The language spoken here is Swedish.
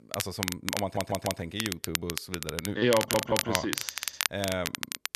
som, om man tänker YouTube och så vidare. Nu, ja, precis. Ja. Eh,